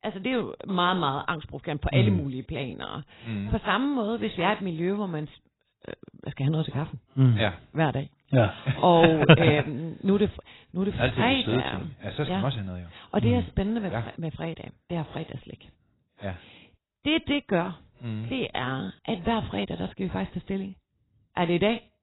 Altså det er jo meget meget angstprøvende på mm. alle mulige planer. Mm. På samme måde hvis vi er et miljø hvor man øh, skal have noget til kaffen mm. ja. hver dag. Ja. Og øh, nu er det nu er det fredag. Altid søde ting. Ja, så skal ja. man også have noget jo. Og mm. det er spændende med med fredag. Det er fredagslik. Ja. Det det gør. Mm. Det er at hver fredag der skal vi faktisk tage stilling. Er det i dag?